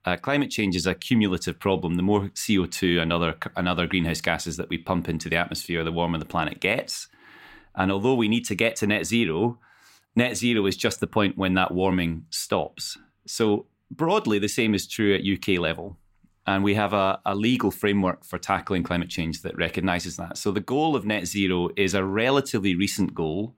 climate change is a cumulative problem. The more CO two and other and other greenhouse gases that we pump into the atmosphere, the warmer the planet gets. And although we need to get to net zero, net zero is just the point when that warming stops. So. Broadly, the same is true at UK level, and we have a, a legal framework for tackling climate change that recognises that. So, the goal of net zero is a relatively recent goal,